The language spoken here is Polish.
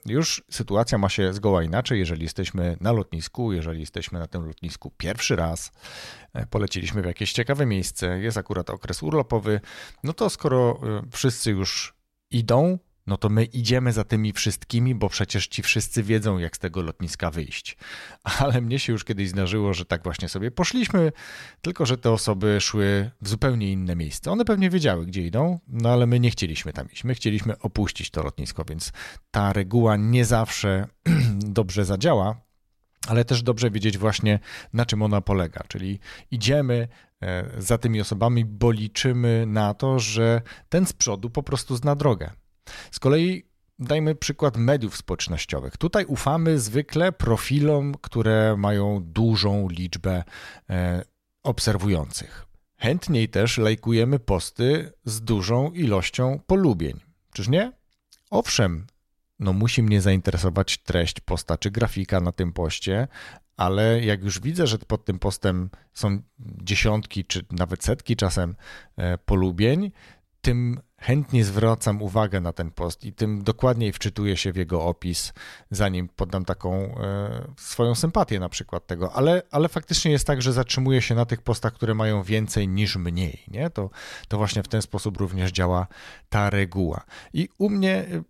już sytuacja ma się zgoła inaczej, jeżeli jesteśmy na lotnisku, jeżeli jesteśmy na tym lotnisku pierwszy raz, poleciliśmy w jakieś ciekawe miejsce, jest akurat okres urlopowy, no to skoro wszyscy już idą. No to my idziemy za tymi wszystkimi, bo przecież ci wszyscy wiedzą, jak z tego lotniska wyjść. Ale mnie się już kiedyś zdarzyło, że tak właśnie sobie poszliśmy, tylko że te osoby szły w zupełnie inne miejsce. One pewnie wiedziały, gdzie idą, no ale my nie chcieliśmy tam iść. My chcieliśmy opuścić to lotnisko, więc ta reguła nie zawsze dobrze zadziała. Ale też dobrze wiedzieć, właśnie na czym ona polega. Czyli idziemy za tymi osobami, bo liczymy na to, że ten z przodu po prostu zna drogę. Z kolei, dajmy przykład mediów społecznościowych. Tutaj ufamy zwykle profilom, które mają dużą liczbę e, obserwujących. Chętniej też lajkujemy posty z dużą ilością polubień, czyż nie? Owszem, no musi mnie zainteresować treść posta czy grafika na tym poście, ale jak już widzę, że pod tym postem są dziesiątki czy nawet setki, czasem, e, polubień, tym chętnie zwracam uwagę na ten post i tym dokładniej wczytuję się w jego opis, zanim podam taką e, swoją sympatię na przykład tego. Ale, ale faktycznie jest tak, że zatrzymuję się na tych postach, które mają więcej niż mniej. Nie? To, to właśnie w ten sposób również działa ta reguła. I u mnie